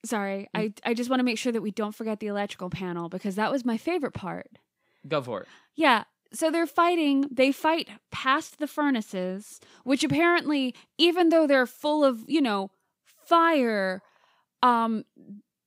so. sorry i i just want to make sure that we don't forget the electrical panel because that was my favorite part go for it yeah so they're fighting they fight past the furnaces which apparently even though they're full of you know fire um